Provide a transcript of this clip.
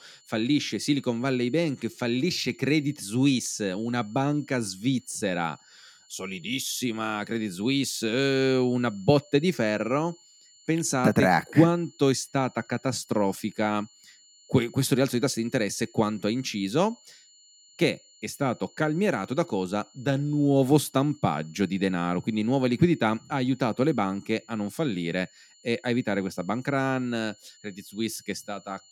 Fallisce Silicon Valley Bank, fallisce Credit Suisse, una banca svizzera solidissima. Credit Suisse, eh, una botte di ferro. Pensate a quanto è stata catastrofica que- questo rialzo di tassi di interesse e quanto ha inciso che è stato calmierato da cosa? Da nuovo stampaggio di denaro, quindi nuova liquidità ha aiutato le banche a non fallire e a evitare questa bank run, Credit Suisse che è stata